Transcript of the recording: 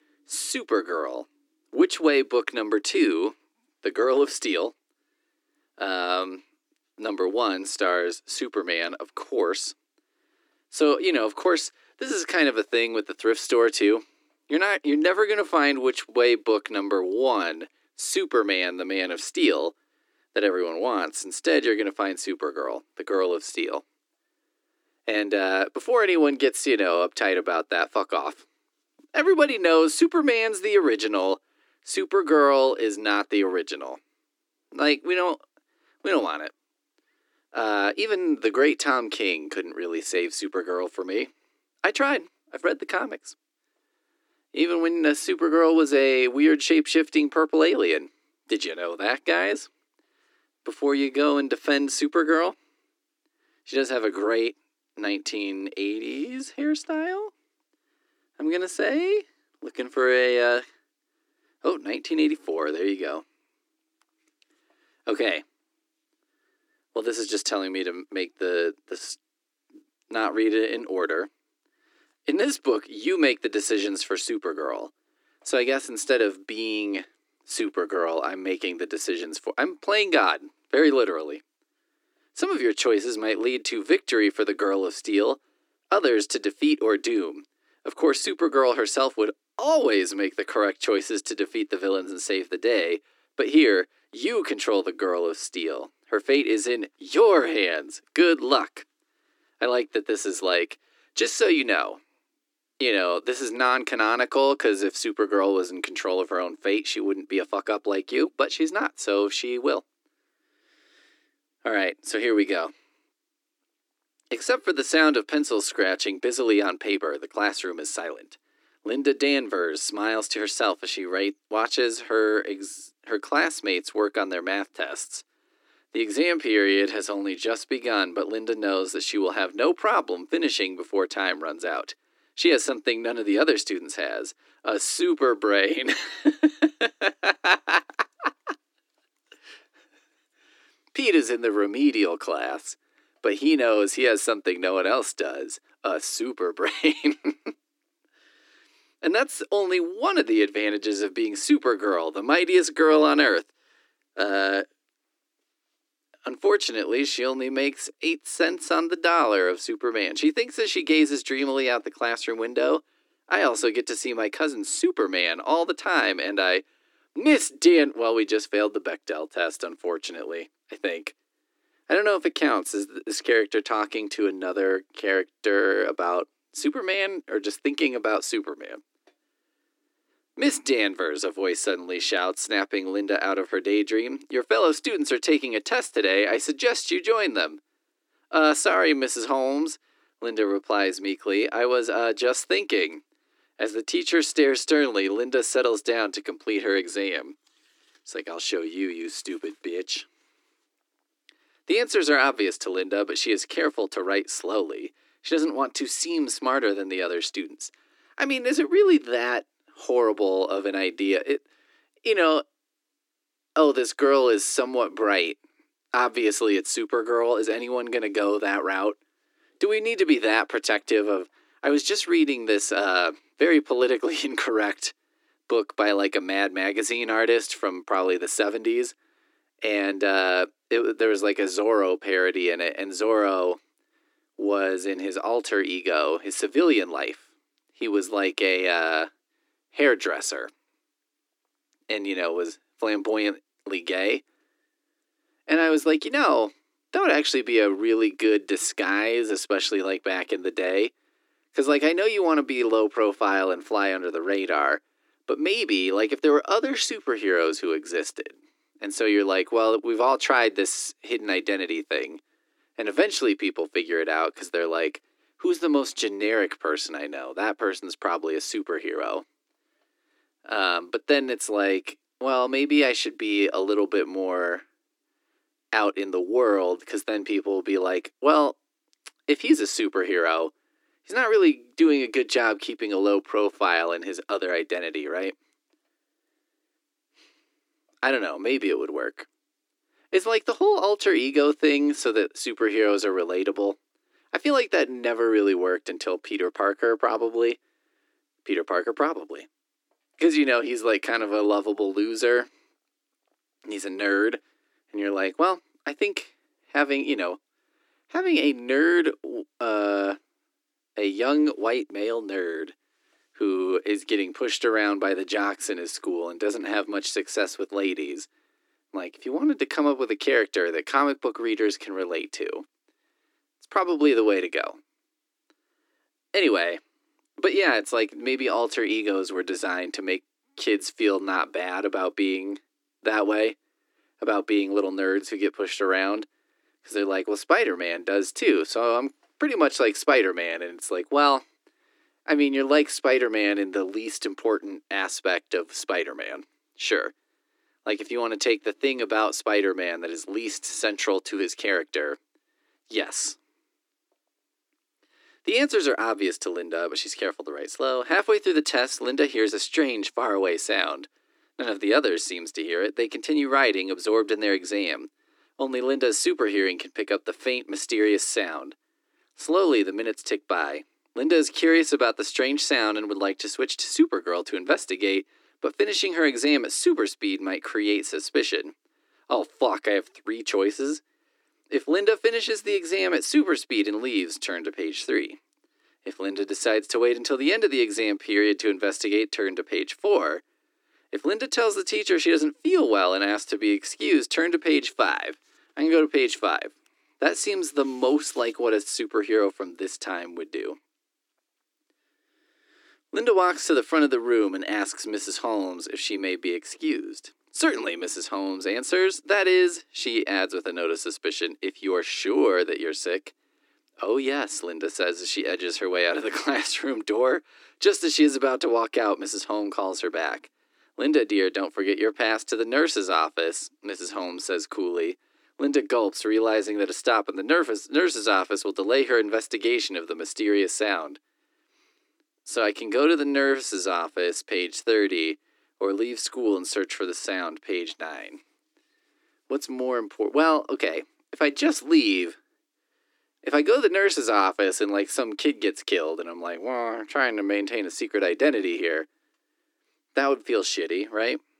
Supergirl which way book number two the girl of steel um, number one stars superman of course so you know of course this is kind of a thing with the thrift store too you're not you're never gonna find which way book number one superman the man of steel that everyone wants instead you're gonna find supergirl the girl of steel and uh, before anyone gets you know uptight about that fuck off everybody knows superman's the original supergirl is not the original like we don't we don't want it uh even the great tom king couldn't really save supergirl for me i tried i've read the comics even when supergirl was a weird shape-shifting purple alien did you know that guys before you go and defend supergirl she does have a great 1980s hairstyle i'm gonna say looking for a uh, oh 1984 there you go okay well this is just telling me to make the this not read it in order in this book you make the decisions for supergirl so i guess instead of being supergirl i'm making the decisions for i'm playing god very literally some of your choices might lead to victory for the girl of steel others to defeat or doom of course supergirl herself would Always make the correct choices to defeat the villains and save the day. But here, you control the girl of steel. Her fate is in your hands. Good luck. I like that this is like, just so you know, you know, this is non canonical because if Supergirl was in control of her own fate, she wouldn't be a fuck up like you, but she's not, so she will. All right, so here we go. Except for the sound of pencils scratching busily on paper, the classroom is silent. Linda Danvers smiles to herself as she right- watches her, ex- her classmates work on their math tests. The exam period has only just begun, but Linda knows that she will have no problem finishing before time runs out. She has something none of the other students has a super brain. Pete is in the remedial class, but he knows he has something no one else does a super brain. And that's only one of the advantages of being Supergirl, the mightiest girl on earth. Uh, unfortunately, she only makes eight cents on the dollar of Superman. She thinks as she gazes dreamily out the classroom window, I also get to see my cousin Superman all the time. And I miss Dan. Well, we just failed the Bechdel test, unfortunately, I think. I don't know if it counts. as this character talking to another character about Superman or just thinking about Superman? Miss Danvers, a voice suddenly shouts, snapping Linda out of her daydream. Your fellow students are taking a test today. I suggest you join them. Uh, sorry, Mrs. Holmes, Linda replies meekly. I was, uh, just thinking. As the teacher stares sternly, Linda settles down to complete her exam. It's like, I'll show you, you stupid bitch. The answers are obvious to Linda, but she is careful to write slowly. She doesn't want to seem smarter than the other students. I mean, is it really that? horrible of an idea it you know oh this girl is somewhat bright obviously it's super girl is anyone gonna go that route do we need to be that protective of I was just reading this uh very politically incorrect book by like a mad magazine artist from probably the 70s and uh it, there was like a Zorro parody in it and Zorro was in his alter ego his civilian life he was like a uh Hairdresser, and you know, was flamboyantly gay. And I was like, you know, that would actually be a really good disguise, especially like back in the day. Cause like, I know you want to be low profile and fly under the radar, but maybe like if there were other superheroes who existed, and so you're like, well, we've all tried this hidden identity thing, and eventually people figure it out because they're like, who's the most generic person I know? That person's probably a superhero. Um, but then it's like, well, maybe I should be a little bit more out in the world because then people will be like, well, if he's a superhero, he's not really doing a good job keeping a low profile in his other identity, right? I don't know. Maybe it would work. It's like the whole alter ego thing so that superheroes are relatable. I feel like that never really worked until Peter Parker, probably. Peter Parker, probably. Because you know he's like kind of a lovable loser. He's a nerd, and you're like, well, I think having you know, having a nerd, uh, a young white male nerd, who is getting pushed around by the jocks in his school and doesn't have much success with ladies, like if you wanted to come up with a character that comic book readers can relate to, it's probably the way to go. Anyway. But yeah, it's like maybe alter egos were designed to make kids feel not bad about being that way, about being little nerds who get pushed around. Because they're like, well, Spider Man does too. So I'm pretty much like Spider Man. And it's like, well, I mean, you're like Spider Man in the least important aspect of Spider Man. Sure. Like, if you want to take the thing about Spider Man that is least central to his character, yes. The answers are obvious to Linda, but she's careful to write slow. Halfway through the test, Linda hears a strange, faraway sound. None of the others seems to hear it. They continue writing, absorbed in their exam. Only Linda's super hearing can pick up the faint, mysterious sound. Slowly, the minutes tick by. Linda is curious about the strange sound and would like to switch to Supergirl to investigate, but finishing her exam at super speed might create suspicion. Oh, fuck, I have three choices. If Linda finishes the exam at super speed and leaves, turn to page 3. If Linda decides to wait until the end of the exam period to investigate, turn to page 4. If Linda tells the teacher she doesn't feel well and asks to be excused, turn to page 5. I can go to page 5. That seems the most like what a superhero from this time would do. Linda walks to the front of the room and asks Mrs. Holmes if she may be excused. Certainly, Mrs. Holmes answers. That is, she adds with a note of suspicion, if you're sure that you're sick. Oh, yes, Linda says as she edges her way out of the classroom door. Just as she is about to walk out, Mrs. Holmes calls her back. Linda, dear, don't forget your pass to the nurse's office, Mrs. Holmes says coolly. Linda gulps, realizing that a stop in the nurse's office will delay her investigation of the mysterious sound. So I can go to the nurse's office, page 30. Or leave school and search for the sound, page nine. What's more important? Well, okay. If I just leave, if I go to the nurse's office and like some kid gets killed and I'm like, well, I'm trying to maintain a secret identity here, that would feel shitty, right?